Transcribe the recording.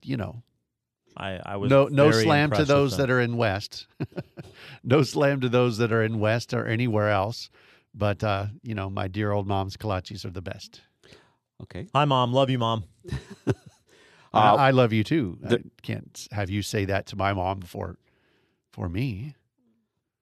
you know, I, I was no, no slam to those that are in West. no slam to those that are in West or anywhere else. But uh, you know, my dear old mom's kolaches are the best. Okay. Hi, mom. Love you, mom. Uh, I love you too. The, I can't have you say that to my mom before, for me.